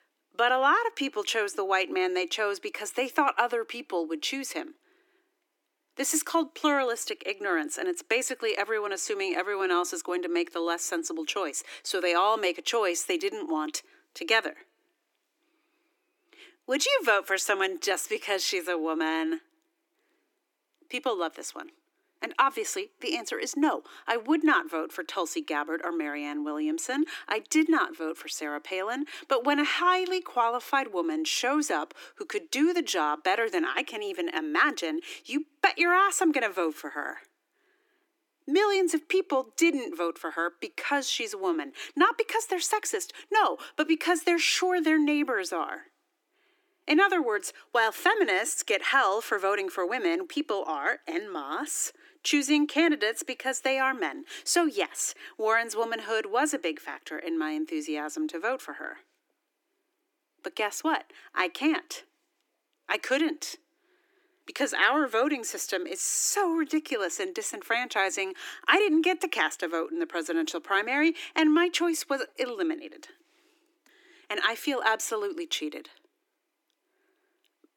But a lot of people chose the white man they chose because they thought other people would choose him. This is called pluralistic ignorance, and it's basically everyone assuming everyone else is going to make the less sensible choice. So they all make a choice they didn't want together. Would you vote for someone just because she's a woman? People love this one. And obviously, the answer is no. I would not vote for Tulsi Gabbard or Marianne Williamson. I did not vote for Sarah Palin. But when a highly qualified woman shows up who could do the job better than I can even imagine, you bet your ass I'm going to vote for her. Millions of people didn't vote for her because she's a woman. Not because they're sexist, no, but because they're sure their neighbors are. In other words, while feminists get hell for voting for women, people are en masse. Choosing candidates because they are men. So, yes, Warren's womanhood was a big factor in my enthusiasm to vote for her. But guess what? I can't. I couldn't. Because our voting system is so ridiculous and disenfranchising, I didn't get to cast a vote in the presidential primary, and my choice was eliminated. And I feel absolutely cheated.